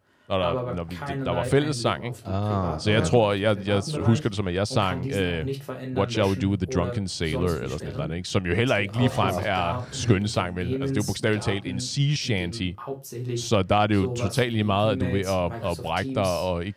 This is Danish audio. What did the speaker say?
når der, når vi, der var fælles sang, ah, Så jeg okay. tror, jeg, jeg husker det som, at jeg sang uh, What Shall We Do With The Drunken Sailor, eller sådan et eller andet, ikke? Som jo heller ikke lige ligefrem ah. er skønne sang, vel? Altså, det er jo bogstaveligt talt en sea shanty. Så der er det jo totalt lige meget, at du er ved at, at, brække dig og